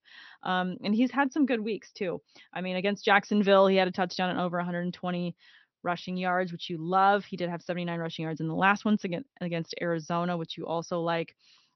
Um, and he's had some good weeks too. I mean, against Jacksonville, he had a touchdown at over 120 rushing yards, which you love. He did have 79 rushing yards in the last one against Arizona, which you also like.